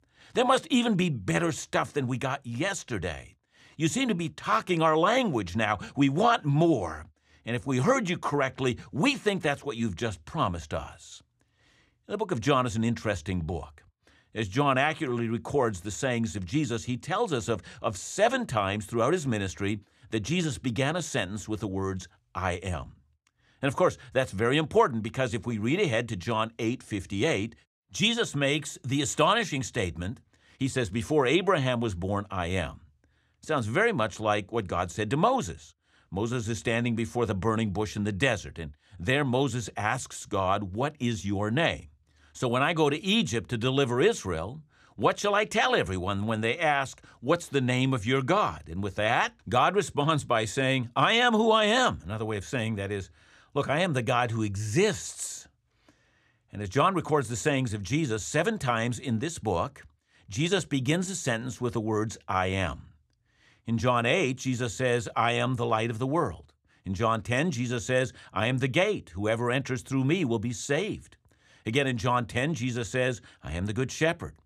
there must even be better stuff than we got yesterday. you seem to be talking our language now. we want more. and if we heard you correctly, we think that's what you've just promised us. the book of john is an interesting book. as john accurately records the sayings of jesus, he tells us of, of seven times throughout his ministry that jesus began a sentence with the words, i am. and of course, that's very important because if we read ahead to john 8.58, jesus makes the astonishing statement, he says, Before Abraham was born, I am. Sounds very much like what God said to Moses. Moses is standing before the burning bush in the desert, and there Moses asks God, What is your name? So when I go to Egypt to deliver Israel, what shall I tell everyone when they ask, What's the name of your God? And with that, God responds by saying, I am who I am. Another way of saying that is, Look, I am the God who exists. And as John records the sayings of Jesus seven times in this book, Jesus begins the sentence with the words "I am." In John 8, Jesus says, "I am the light of the world." In John 10, Jesus says, "I am the gate. Whoever enters through me will be saved." Again, in John 10, Jesus says, "I am the good shepherd."